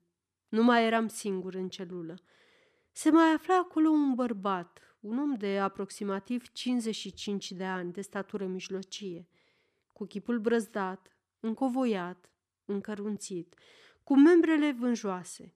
Nu mai eram singur în celulă. Se mai afla acolo un bărbat, un om de aproximativ 55 de ani, de statură mijlocie, cu chipul brăzdat, încovoiat, încărunțit, cu membrele vânjoase,